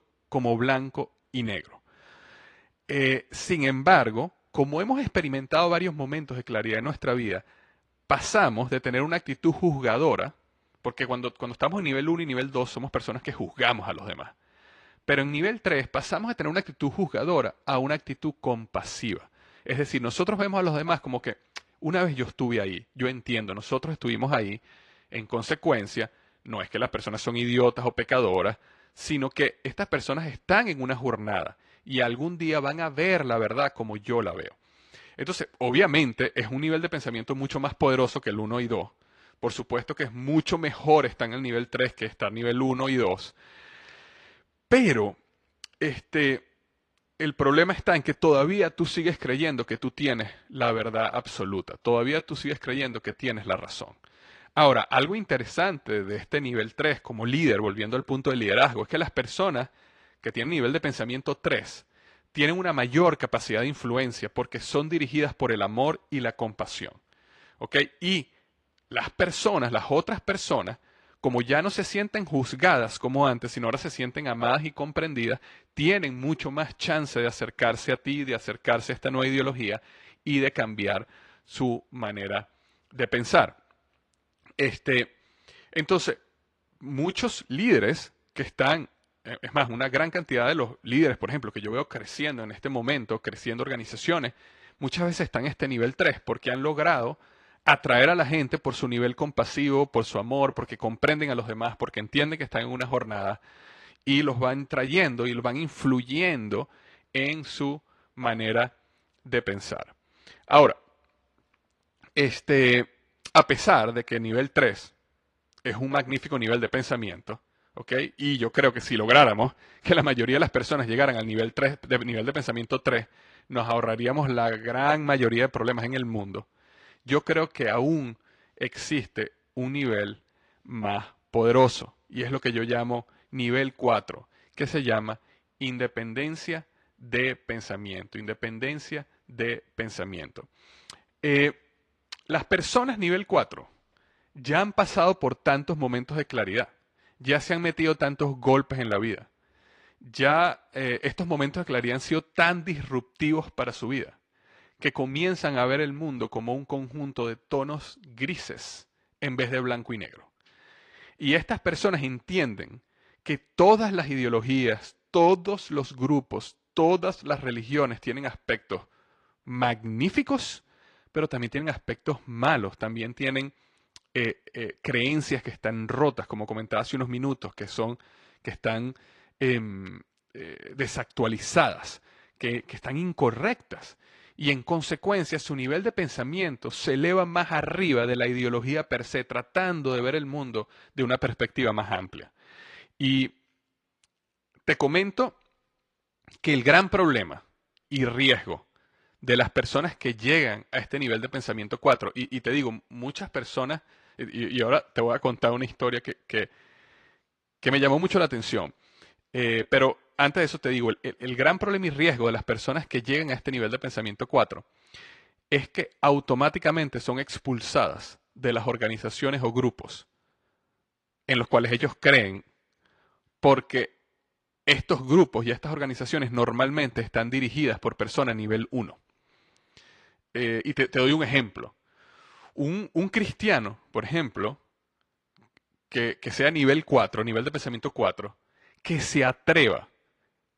como blanco y negro. Eh, sin embargo, como hemos experimentado varios momentos de claridad en nuestra vida, pasamos de tener una actitud juzgadora, porque cuando, cuando estamos en nivel 1 y nivel 2, somos personas que juzgamos a los demás. Pero en nivel 3, pasamos a tener una actitud juzgadora a una actitud compasiva. Es decir, nosotros vemos a los demás como que una vez yo estuve ahí, yo entiendo, nosotros estuvimos ahí. En consecuencia, no es que las personas son idiotas o pecadoras, sino que estas personas están en una jornada y algún día van a ver la verdad como yo la veo. Entonces, obviamente, es un nivel de pensamiento mucho más poderoso que el 1 y 2. Por supuesto que es mucho mejor estar en el nivel 3 que estar en nivel 1 y 2. Pero este el problema está en que todavía tú sigues creyendo que tú tienes la verdad absoluta, todavía tú sigues creyendo que tienes la razón. Ahora, algo interesante de este nivel 3 como líder, volviendo al punto de liderazgo, es que las personas que tienen nivel de pensamiento 3 tienen una mayor capacidad de influencia porque son dirigidas por el amor y la compasión. ¿Ok? Y las personas, las otras personas, como ya no se sienten juzgadas como antes, sino ahora se sienten amadas y comprendidas, tienen mucho más chance de acercarse a ti, de acercarse a esta nueva ideología y de cambiar su manera de pensar. Este, entonces, muchos líderes que están, es más, una gran cantidad de los líderes, por ejemplo, que yo veo creciendo en este momento, creciendo organizaciones, muchas veces están en este nivel 3 porque han logrado... Atraer a la gente por su nivel compasivo, por su amor, porque comprenden a los demás, porque entienden que están en una jornada y los van trayendo y los van influyendo en su manera de pensar. Ahora, este, a pesar de que el nivel 3 es un magnífico nivel de pensamiento, ¿okay? y yo creo que si lográramos que la mayoría de las personas llegaran al nivel, 3, de, nivel de pensamiento 3, nos ahorraríamos la gran mayoría de problemas en el mundo yo creo que aún existe un nivel más poderoso, y es lo que yo llamo nivel 4, que se llama independencia de pensamiento, independencia de pensamiento. Eh, las personas nivel 4 ya han pasado por tantos momentos de claridad, ya se han metido tantos golpes en la vida, ya eh, estos momentos de claridad han sido tan disruptivos para su vida que comienzan a ver el mundo como un conjunto de tonos grises en vez de blanco y negro y estas personas entienden que todas las ideologías todos los grupos todas las religiones tienen aspectos magníficos pero también tienen aspectos malos también tienen eh, eh, creencias que están rotas como comentaba hace unos minutos que son que están eh, eh, desactualizadas que, que están incorrectas y en consecuencia su nivel de pensamiento se eleva más arriba de la ideología per se, tratando de ver el mundo de una perspectiva más amplia. Y te comento que el gran problema y riesgo de las personas que llegan a este nivel de pensamiento 4, y, y te digo muchas personas, y, y ahora te voy a contar una historia que, que, que me llamó mucho la atención, eh, pero... Antes de eso te digo, el, el gran problema y riesgo de las personas que lleguen a este nivel de pensamiento 4 es que automáticamente son expulsadas de las organizaciones o grupos en los cuales ellos creen porque estos grupos y estas organizaciones normalmente están dirigidas por personas a nivel 1. Eh, y te, te doy un ejemplo. Un, un cristiano, por ejemplo, que, que sea nivel 4, nivel de pensamiento 4, que se atreva